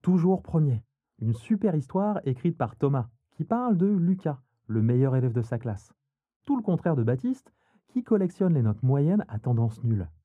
Toujours premier. Une super histoire écrite par Thomas, qui parle de Lucas, le meilleur élève de sa classe. Tout le contraire de Baptiste, qui collectionne les notes moyennes à tendance nulle.